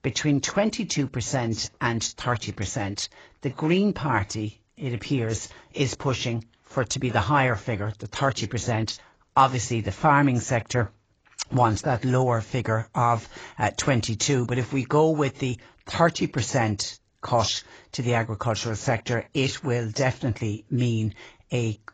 between 22% and 30%. The Green Party, it appears, is pushing for it to be the higher figure, the 30%. Obviously, the farming sector wants that lower figure of uh, 22. But if we go with the 30% cut to the agricultural sector, it will definitely mean a